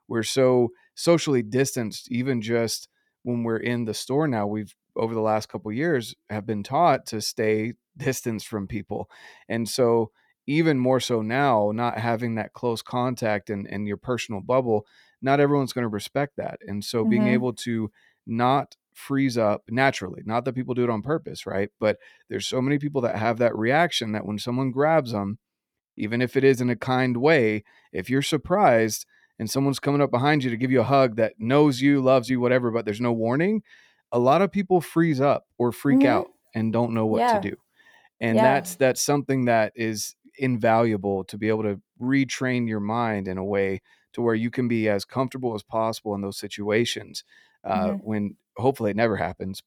we're so socially distanced even just when we're in the store now we've over the last couple of years have been taught to stay distanced from people and so even more so now not having that close contact and, and your personal bubble not everyone's going to respect that and so mm-hmm. being able to not freeze up naturally not that people do it on purpose right but there's so many people that have that reaction that when someone grabs them even if it is in a kind way if you're surprised and someone's coming up behind you to give you a hug that knows you loves you whatever but there's no warning a lot of people freeze up or freak mm-hmm. out and don't know what yeah. to do and yeah. that's that's something that is invaluable to be able to retrain your mind in a way to where you can be as comfortable as possible in those situations uh, mm-hmm. when hopefully it never happens,